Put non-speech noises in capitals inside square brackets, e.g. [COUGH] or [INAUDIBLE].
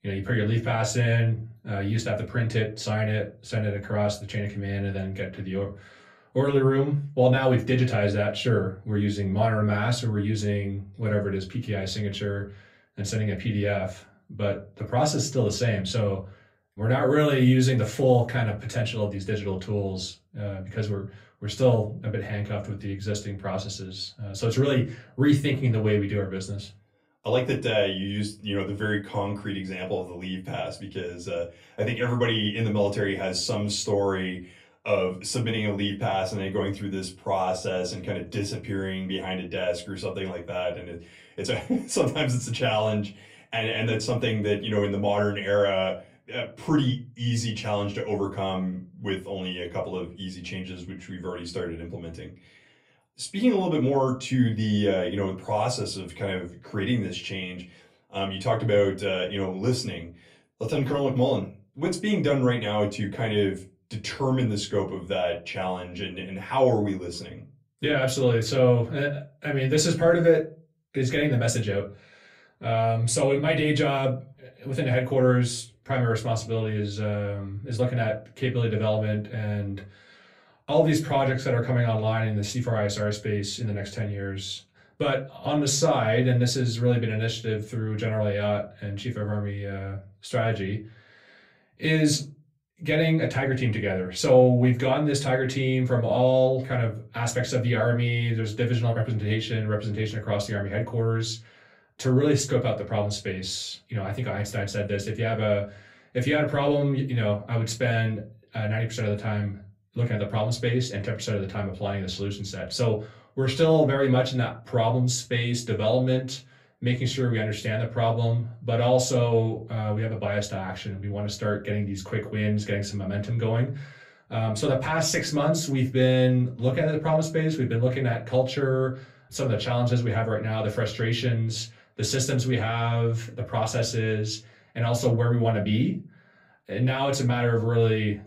You know, you put your leaf pass in, uh, you used to have to print it, sign it, send it across the chain of command, and then get to the or- orderly room. Well, now we've digitized that, sure. We're using monitor mass or we're using whatever it is, PKI signature, and sending a PDF, but the process is still the same. So we're not really using the full kind of potential of these digital tools uh, because we're, we're still a bit handcuffed with the existing processes. Uh, so it's really rethinking the way we do our business. I like that uh, you used, you know, the very concrete example of the leave pass because uh, I think everybody in the military has some story of submitting a leave pass and then going through this process and kind of disappearing behind a desk or something like that. And it, it's [LAUGHS] sometimes it's a challenge, and and that's something that you know in the modern era, a pretty easy challenge to overcome with only a couple of easy changes, which we've already started implementing speaking a little bit more to the uh, you know process of kind of creating this change um, you talked about uh, you know listening lieutenant Colonel McMullen what's being done right now to kind of determine the scope of that challenge and and how are we listening yeah absolutely so I mean this is part of it is getting the message out um, so in my day job within the headquarters primary responsibility is um, is looking at capability development and all these projects that are coming online in the C4ISR space in the next ten years, but on the side, and this has really been an initiative through General Ayat and Chief of Army uh, Strategy, is getting a Tiger team together. So we've gotten this Tiger team from all kind of aspects of the Army. There's divisional representation, representation across the Army headquarters, to really scope out the problem space. You know, I think Einstein said this: if you have a, if you had a problem, you know, I would spend ninety uh, percent of the time. Looking at the problem space and 10% of the time applying the solution set. So, we're still very much in that problem space development, making sure we understand the problem, but also uh, we have a bias to action and we want to start getting these quick wins, getting some momentum going. Um, so, the past six months, we've been looking at the problem space, we've been looking at culture, some of the challenges we have right now, the frustrations, the systems we have, the processes, and also where we want to be and now it's a matter of really